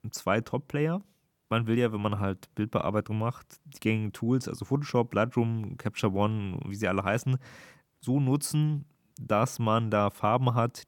zwei Top-Player. Man will ja, wenn man halt Bildbearbeitung macht, die gängigen Tools, also Photoshop, Lightroom, Capture One, wie sie alle heißen, so nutzen, dass man da Farben hat,